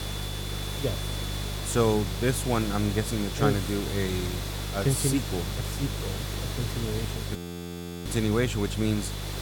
Yes. So this one I'm guessing they're trying was- to do a a, Continu- sequel. a sequel, a continuation. Then. Continuation, which means,